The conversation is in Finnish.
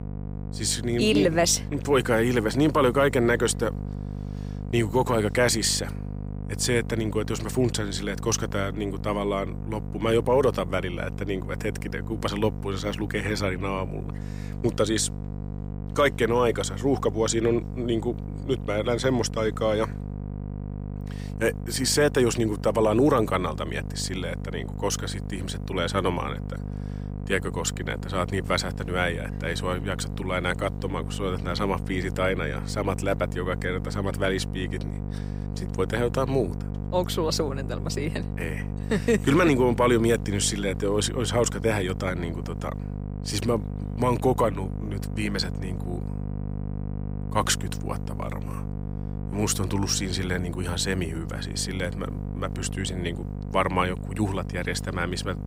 siis niin, Ilves. Niin, poika ja Ilves, niin paljon kaiken näköistä, niinku koko aika käsissä. Et se, että niinku, jos mä funtsasin silleen, että koska tämä niinku tavallaan loppuu, mä jopa odotan välillä, että niinku, et hetkinen, kumpa se loppuu, se saisi lukea Hesarin aamulla. Mutta siis, Kaikkeen on aikaisemmin. Ruuhkapuosiin on, niin kuin, nyt mä elän semmoista aikaa ja, ja siis se, että jos niin kuin, tavallaan uran kannalta miettisi silleen, että niin kuin, koska sit ihmiset tulee sanomaan, että tiedätkö Koskinen, että sä oot niin väsähtänyt äijä, että ei sua jaksa tulla enää katsomaan, kun sä soitat nämä samat fiisit aina ja samat läpät joka kerta samat välispiikit, niin sitten voi tehdä jotain muuta. Onko sulla suunnitelma siihen? Ei. Kyllä mä niin kuin, olen paljon miettinyt silleen, että olisi, olisi hauska tehdä jotain, niin kuin, tota... Siis mä, mä, oon kokannut nyt viimeiset niin kuin 20 vuotta varmaan. Ja musta on tullut siinä niin kuin ihan semihyvä. Siis silleen, että mä, mä pystyisin niin kuin varmaan joku juhlat järjestämään, missä mä